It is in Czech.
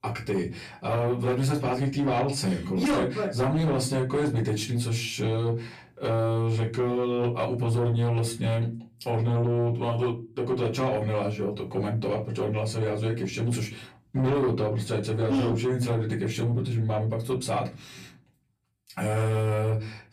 akty. A vraťme se zpátky k té válce. Jako vlastně jo, p- Za mě vlastně jako je zbytečný, což e, řekl a upozornil vlastně Ornelu. To jako to, to začala Ornela, že jo, to komentovat, protože Ornela se vyjádřuje ke všemu, což miluju to, prostě, ať se vyjádřují mm. všechny celebrity ke všemu, protože máme pak co psát. E,